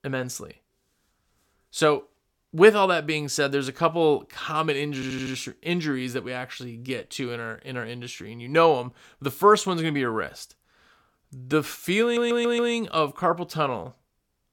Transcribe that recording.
immensely. So, with all that being said, there's a couple common injuries that we actually get to in our in our industry, and you know them. The first one's gonna be your wrist. The feeling of carpal tunnel